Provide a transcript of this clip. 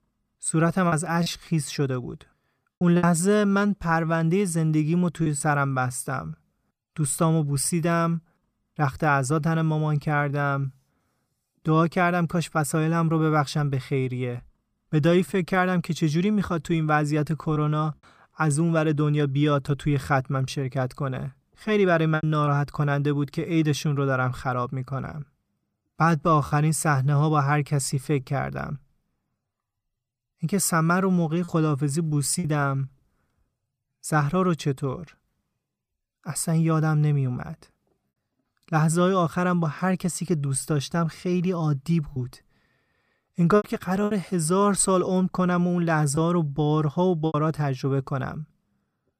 صورتم از عشق خیز شده بود اون لحظه من پرونده زندگیمو توی سرم بستم دوستامو بوسیدم رخت اعضا مامان کردم دعا کردم کاش وسایلم رو ببخشم به خیریه به دایی فکر کردم که چجوری میخواد توی این وضعیت کرونا از اون ور دنیا بیاد تا توی ختمم شرکت کنه خیلی برای من ناراحت کننده بود که عیدشون رو دارم خراب میکنم بعد به آخرین صحنه ها با هر کسی فکر کردم اینکه سمر رو موقع خدافزی بوسیدم زهرا رو چطور اصلا یادم نمی اومد لحظه های آخرم با هر کسی که دوست داشتم خیلی عادی بود انگار که قرار هزار سال عمر کنم و اون لحظه ها رو بارها و بارها تجربه کنم